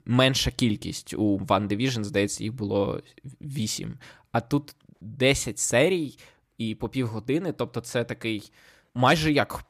менша кількість у One Division, здається, їх було вісім. А тут 10 серій і по півгодини, тобто це такий майже як